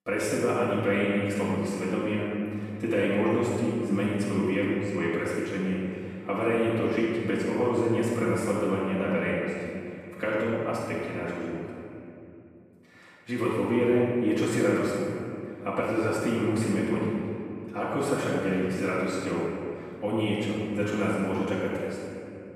pre seba ani pre iných slobody svedomia, teda aj možnosti zmeniť svoju vieru, svoje presvedčenie a verejne to žiť bez ohrozenia z prenasledovania na verejnosti v každom aspekte nášho života. Život vo viere je čosi radostné a preto sa s tým musíme podeliť. Ako sa však deliť s radosťou o niečo, za čo nás môže čakať trest?